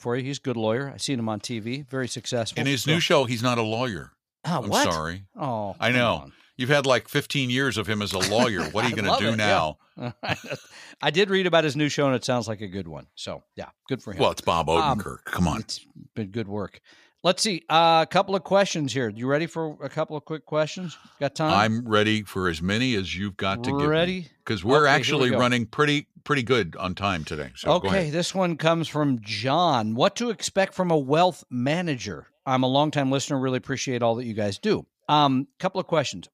for you. He's a good lawyer. I've seen him on TV. Very successful. In his so- new show, he's not a lawyer. Oh, uh, sorry. Oh, I know. On. You've had like 15 years of him as a lawyer. What are you going to do it. now? Yeah. I did read about his new show, and it sounds like a good one. So, yeah, good for him. Well, it's Bob Odenkirk. Um, Come on, it's been good work. Let's see a uh, couple of questions here. You ready for a couple of quick questions? Got time? I'm ready for as many as you've got to ready? give. Ready? Because we're okay, actually we running pretty pretty good on time today. So okay, go ahead. this one comes from John. What to expect from a wealth manager? I'm a longtime listener. Really appreciate all that you guys do. Um, couple of questions.